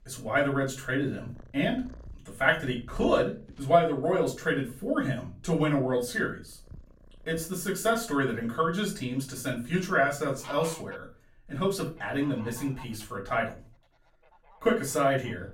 is why the Reds traded him, and the fact that he could is why the Royals traded for him to win a World Series. It's the success story that encourages teams to send future assets elsewhere in hopes of adding the missing piece for a title. Quick aside here